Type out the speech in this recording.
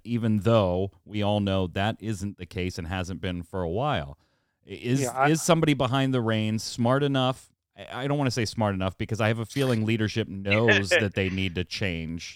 even though we all know that isn't the case and hasn't been for a while. Is yeah, I- is somebody behind the reins smart enough? I don't want to say smart enough because I have a feeling leadership knows that they need to change